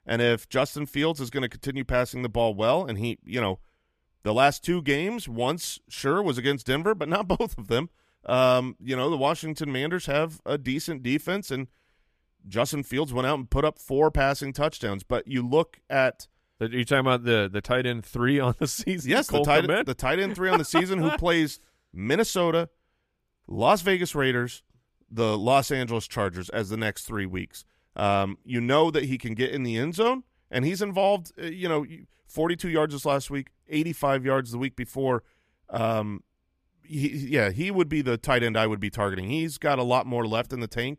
And if Justin Fields is going to continue passing the ball well, and he you know, the last two games, once, sure, was against Denver, but not both of them. Um, you know, the Washington Manders have a decent defense and Justin Fields went out and put up four passing touchdowns. But you look at but Are you talking about the, the tight end three on the season? Yes, the tight the tight end three on the season who plays Minnesota, Las Vegas Raiders, the Los Angeles Chargers as the next three weeks. Um, you know that he can get in the end zone and he's involved, you know, 42 yards this last week, 85 yards the week before. Um, he, yeah, he would be the tight end. I would be targeting. He's got a lot more left in the